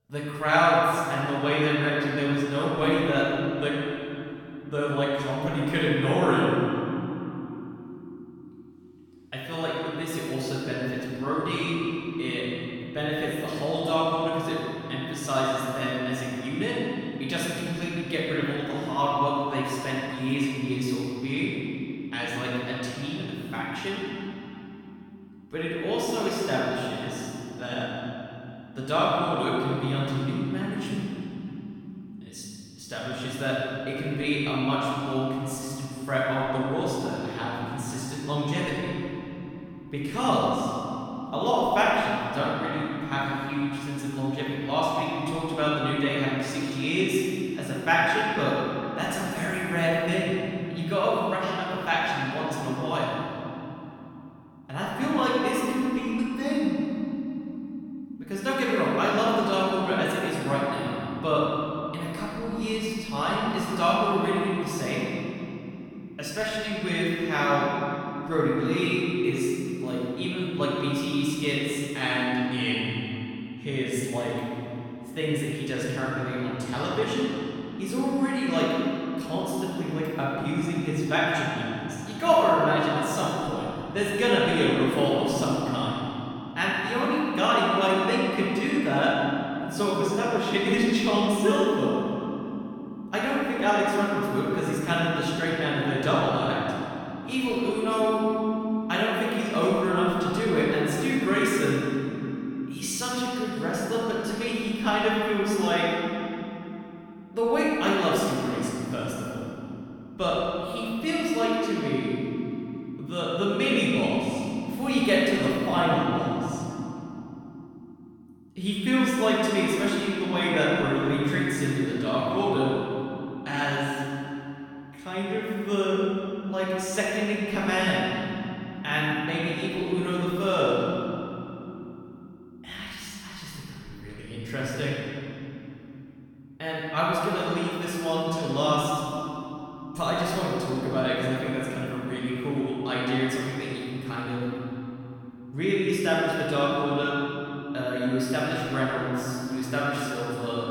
the crowds and the way they reacted, there was no way that the the like company could ignore it i feel like with this it also benefits brody. it, it benefits the whole dark order because it emphasizes them as a unit. it doesn't completely get rid of all the hard work that they've spent years and years sort of being as like a team and a faction. but it also establishes that the dark order can be under new management. it establishes that it can be a much more consistent threat of the roster and have consistent longevity. Because a lot of factions don't really have a huge sense of longevity. Last week we talked about the New Day having six years as a faction, but that's a very rare thing. And you've got to freshen up a faction once in a while. And I feel like this could be the thing. Because don't get me wrong, I love the Dark Order as it is right now. But in a couple years' time, is the Dark Order really going to be the same? Especially with how Brody Lee is like even like bte skits and in his like things that he does currently on television he's already like constantly like abusing his faction members you gotta imagine at some point there's gonna be a revolt of some kind and the only guy who i think could do that and sort of establish it is john silver i don't think alex reynolds would because he's kind of the straight man of their double act evil uno I don't think he's over enough to do it. And Stu Grayson, he's such a good wrestler, but to me he kind of feels like the way I love Stu Grayson first of all, but he feels like to me the the mini boss before you get to the final boss. He feels like to me, especially in the way that Brody Lee treats him in the dark order as kind of the like second in command. And maybe Evil Uno the Third. And I just, I just think that'd be really interesting. And I was gonna leave this one till last, but I just wanted to talk about it because I think that's kind of a really cool idea. It's something that you can kind of really establish the Dark Order. Uh, you establish Reynolds. You establish Silver